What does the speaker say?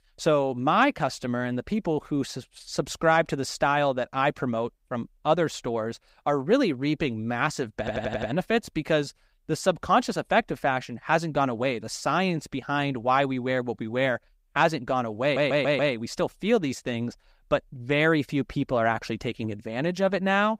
So, my customer and the people who s- subscribe to the style that I promote from other stores are really reaping massive benefits because the subconscious effect of fashion hasn't gone away. The science behind why we wear what we wear hasn't gone away. We still feel these things. But very few people are actually taking advantage of it now.